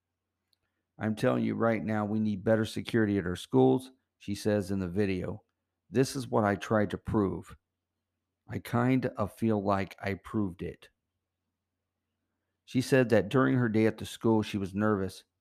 I'm telling you right now, we need better security at our schools, she says in the video. This is what I tried to prove. I kind of feel like I proved it. She said that during her day at the school, she was nervous,